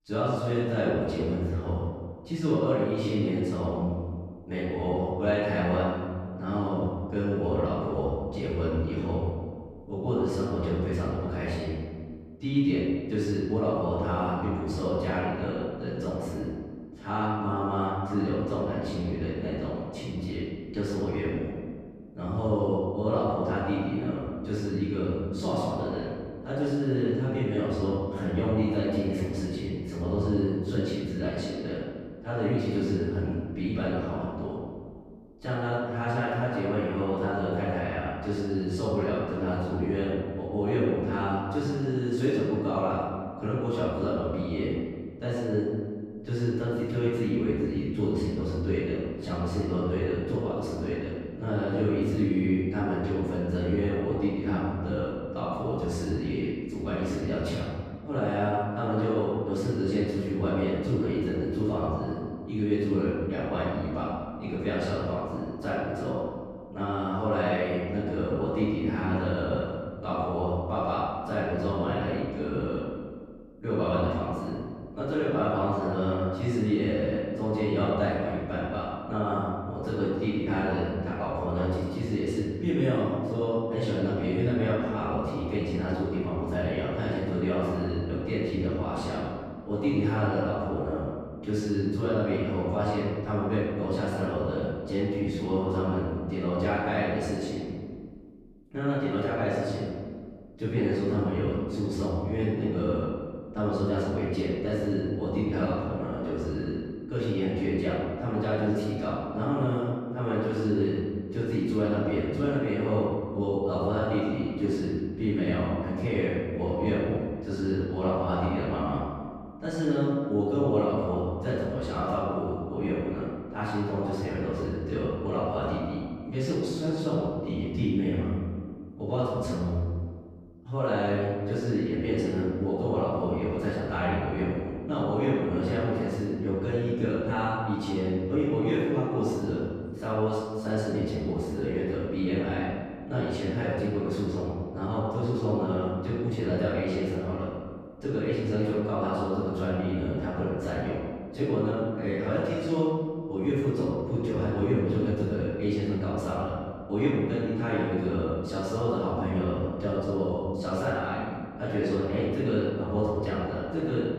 主要是出现在我结婚之后。其实我二零一七年从美国回来台湾，然后跟我老婆结婚以后，我过的生活就非常的不开心。第一点就是我老婆她并不受家里的人重视。他妈妈是有重男轻女的那种情节，就是我岳母。然后我老婆她弟弟呢，就是一个耍耍的人，他就是他并没有说很用力在经营什么事情，什么都是顺其自然型的。他的运气就是很比一般人好很多。像他，他现在他结婚以后，他的太太啊就是受不了跟他住，因为我我岳母她就是水准不高啦，可能国小不知道有没有毕业，但是。就是他自己就会自以为自己做的事情都是对的，想的事情都是对的，做法都是对的，那就以至于他们就有纷争。因为我弟弟他们的老婆就是也主观意识比较强。后来啊，他们就有试着先出去外面住了一阵子，租房子，一个月租了两万一吧，一个非常小的房子在泸州。那后来那个我弟弟他的老婆爸爸在泸州买了一个六百万的房子。那这六百万房子呢，其实也中间也要贷款一半吧。那我这个弟弟他的他老婆呢，其其实也是并没有说很喜欢那边，因为那边要爬楼梯，跟以前他住的地方不太一样。他以前住的地方是有电梯的华夏嘛。我弟弟他的老婆呢，就是住在那边以后，发现他们被楼下三楼的检举说他们顶楼加盖的事情。那那顶楼加盖的事情，就变成说他们有诉讼，因为那个。他们说家是违建，但是我弟弟他老婆呢，就是个性也很倔强，他们家就是提高，然后呢，他们就是就自己住在那边，住在那边以后，我老婆她弟弟就是并没有很 care 我岳母，就是我老婆她弟弟的妈妈，但是呢，我跟我老婆再怎么想要照顾我岳母呢，她心中就是永远都是只有我老婆她弟弟，应该是算是算我弟弟妹吗？我不知道怎么称呼。后来就是演变成我跟我老婆也不太想搭理我岳母。那我岳母呢？现在目前是有跟一个他以前，因为我岳父他过世了，差不多三四年前过世了，因为得鼻咽癌。那以前他有经过一个诉讼，然后这个诉讼呢，就姑且他叫 A 先生好了。这个 A 先生就告他说，这个专利呢，他不能占用。结果呢，诶，好像听说我岳父走不久，他我岳母就跟这个 A 先生搞上了。我岳母跟他有一个小时候的好朋友，叫做小善阿姨。她觉得说，哎、欸，你这个老婆怎么这样子啊？这个